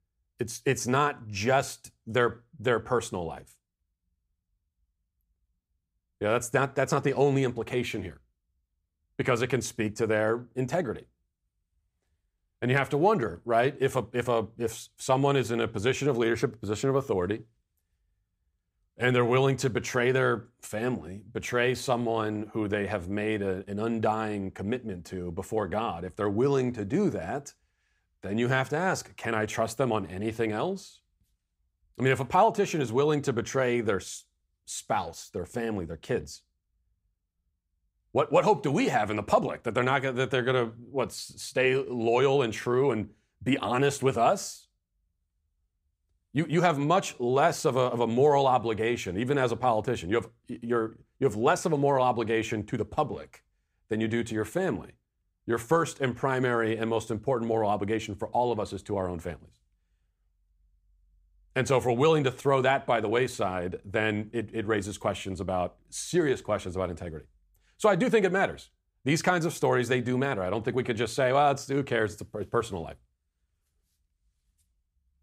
it's it's not just their their personal life. Yeah you know, that's not that's not the only implication here because it can speak to their integrity and you have to wonder right if, a, if, a, if someone is in a position of leadership a position of authority and they're willing to betray their family betray someone who they have made a, an undying commitment to before god if they're willing to do that then you have to ask can i trust them on anything else i mean if a politician is willing to betray their spouse their family their kids what, what hope do we have in the public that they're not gonna that they're gonna what stay loyal and true and be honest with us you you have much less of a, of a moral obligation even as a politician you have you you have less of a moral obligation to the public than you do to your family your first and primary and most important moral obligation for all of us is to our own families and so if we're willing to throw that by the wayside then it, it raises questions about serious questions about integrity so I do think it matters. These kinds of stories they do matter. I don't think we could just say, "Well, it's who cares? It's a personal